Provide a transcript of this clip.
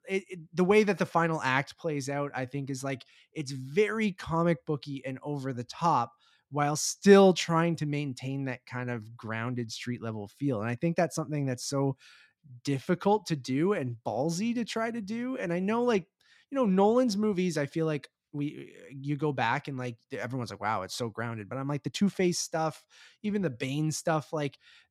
I, it, it, the way that the final act plays out i think is like it's very comic booky and over the top while still trying to maintain that kind of grounded street level feel and i think that's something that's so difficult to do and ballsy to try to do and i know like you know nolan's movies i feel like we you go back and like everyone's like wow it's so grounded but i'm like the two face stuff even the bane stuff like